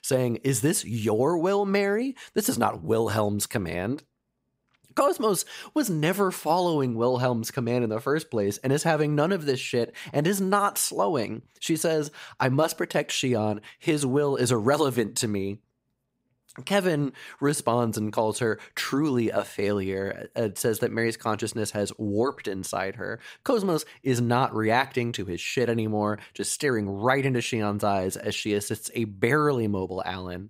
saying, Is this your will, Mary? This is not Wilhelm's command. Cosmos was never following Wilhelm's command in the first place and is having none of this shit and is not slowing. She says, I must protect Shion. His will is irrelevant to me. Kevin responds and calls her truly a failure and says that Mary's consciousness has warped inside her. Cosmos is not reacting to his shit anymore, just staring right into Shion's eyes as she assists a barely mobile Alan,